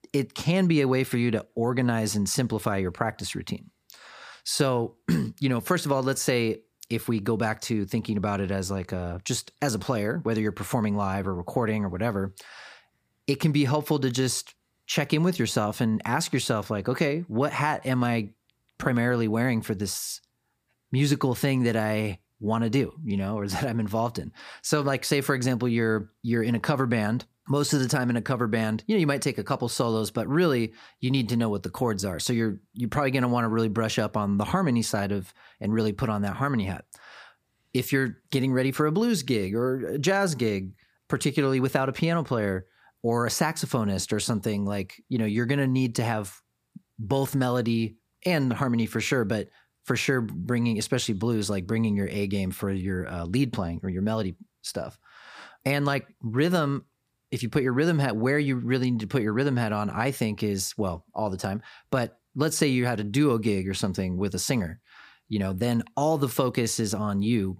it can be a way for you to organize and simplify your practice routine so you know first of all let's say if we go back to thinking about it as like a just as a player whether you're performing live or recording or whatever it can be helpful to just check in with yourself and ask yourself like okay what hat am i primarily wearing for this musical thing that i want to do you know or that i'm involved in so like say for example you're you're in a cover band most of the time in a cover band you know you might take a couple solos but really you need to know what the chords are so you're you're probably going to want to really brush up on the harmony side of and really put on that harmony hat if you're getting ready for a blues gig or a jazz gig particularly without a piano player or a saxophonist or something like you know you're going to need to have both melody and harmony for sure but for sure bringing especially blues like bringing your A game for your uh, lead playing or your melody stuff and like rhythm if you put your rhythm hat where you really need to put your rhythm hat on, I think is, well, all the time. But let's say you had a duo gig or something with a singer, you know, then all the focus is on you